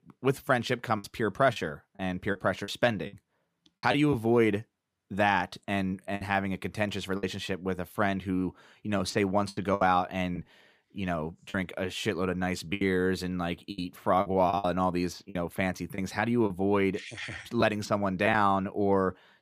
with friendship comes peer pressure and peer pressure spending. How do you avoid that and and having a contentious relationship with a friend who you know say wants to go out and you know drink a shitload of nice beers and like eat frog wall and all these you know fancy things? How do you avoid letting someone down or